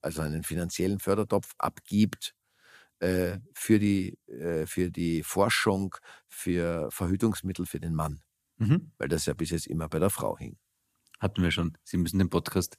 also einen finanziellen Fördertopf abgibt äh, für die äh, für die Forschung für Verhütungsmittel für den Mann mhm. weil das ja bis jetzt immer bei der Frau hing hatten wir schon Sie müssen den Podcast